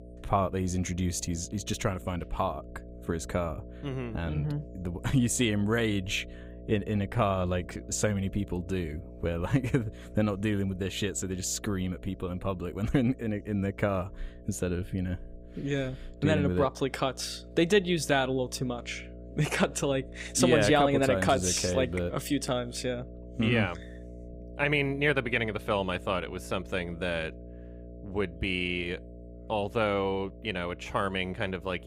part that he's introduced he's he's just trying to find a park for his car mm-hmm. and mm-hmm. The, you see him rage in in a car like so many people do where like they're not dealing with their shit so they just scream at people in public when they're in, in, in their car instead of you know yeah and then it abruptly it. cuts they did use that a little too much they cut to like someone's yeah, yelling and then it cuts okay, like but... a few times yeah mm-hmm. yeah i mean near the beginning of the film i thought it was something that would be Although you know a charming kind of like